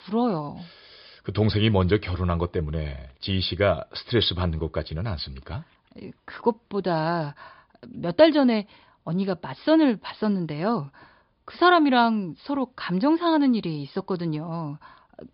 울어요. 그 동생이 먼저 결혼한 것 때문에 지희씨가 스트레스 받는 것 같지는 않습니까? 그것보다 몇달 전에 언니가 맞선을 봤었는데요. 그 사람이랑 서로 감정 상하는 일이 있었거든요.